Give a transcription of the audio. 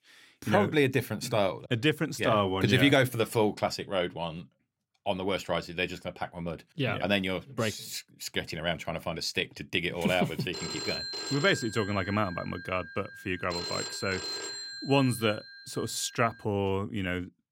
Probably know, a different style. A different style yeah. one. Because yeah. if you go for the full classic road one, on the worst rides, they're just going to pack my mud. Yeah. yeah. And then you're sk- skirting around trying to find a stick to dig it all out with so you can keep going. We're basically talking like a mountain bike mud guard, but for your gravel bike. So ones that. Sort of strap, or you know,